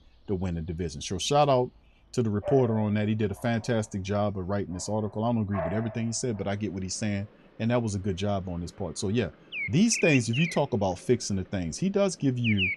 to win a division. So sure, shout out to the reporter on that. He did a fantastic job of writing this article. I don't agree with everything he said, but I get what he's saying. And that was a good job on his part. So, yeah, these things, if you talk about fixing the things, he does give you